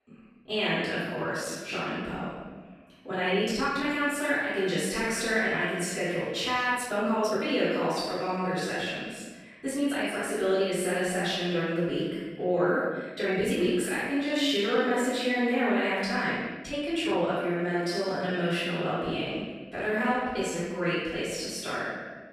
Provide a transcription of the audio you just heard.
And, of course, Sean and Poe. When I need to talk to my counselor, I can just text her and I can schedule chats, phone calls, or video calls for longer sessions. This means I have flexibility to set a session during the week, or during busy weeks, I can just shoot her a message here and there when I have time. Take control of your mental and emotional well-being. BetterHelp is a great place to start.